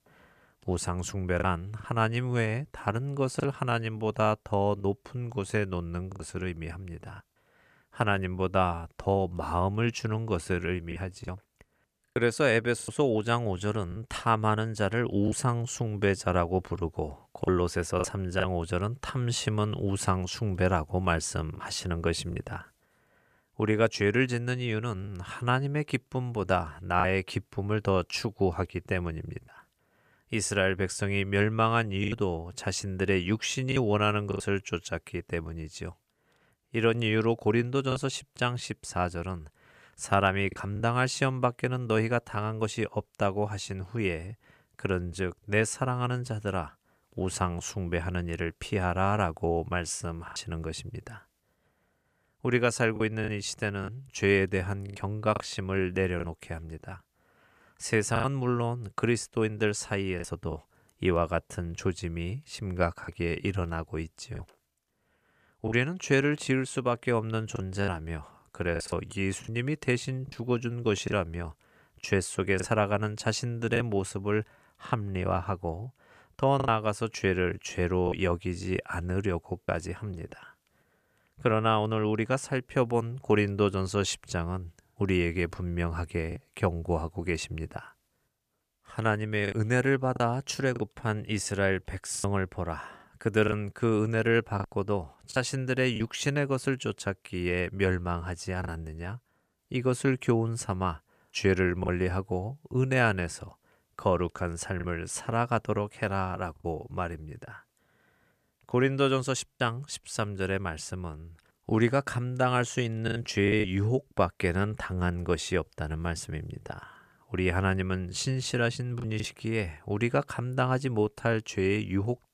우상 숭배란 하나님 외에 다른 것을 하나님보다 더 높은 곳에 놓는 것을 의미합니다. 하나님보다 더 마음을 주는 것을 의미하지요. 그래서 에베소서 5장 5절은 탐하는 자를 우상 숭배자라고 부르고 골로새서 3장 5절은 탐심은 우상 숭배라고 말씀하시는 것입니다. 우리가 죄를 짓는 이유는 하나님의 기쁨보다 나의 기쁨을 더 추구하기 때문입니다. 이스라엘 백성이 멸망한 이유도 자신들의 육신이 원하는 것을 쫓았기 때문이지요. 이런 이유로 고린도 전서 10장 14절은 사람이 감당할 시험밖에는 너희가 당한 것이 없다고 하신 후에 그런 즉, 내 사랑하는 자들아, 우상숭배하는 일을 피하라 라고 말씀하시는 것입니다. 우리가 살고 있는 이 시대는 죄에 대한 경각심을 내려놓게 합니다. 세상은 물론 그리스도인들 사이에서도 이와 같은 조짐이 심각하게 일어나고 있지요. 우리는 죄를 지을 수밖에 없는 존재라며, 그래서 예수님이 대신 죽어준 것이라며 죄 속에 살아가는 자신들의 모습을 합리화하고 더 나아가서 죄를 죄로 여기지 않으려고까지 합니다. 그러나 오늘 우리가 살펴본 고린도 전서 10장은 우리에게 분명하게 경고하고 계십니다. 하나님의 은혜를 받아 출애굽한 이스라엘 백성을 보라. 그들은 그 은혜를 받고도 자신들의 육신의 것을 쫓았기에 멸망하지 않았느냐? 이것을 교훈 삼아 죄를 멀리하고 은혜 안에서 거룩한 삶을 살아가도록 해라라고 말입니다. 고린도전서 10장 13절의 말씀은 우리가 감당할 수 있는 죄의 유혹밖에는 당한 것이 없다는 말씀입니다. 우리 하나님은 신실하신 분이시기에 우리가 감당하지 못할 죄의 유혹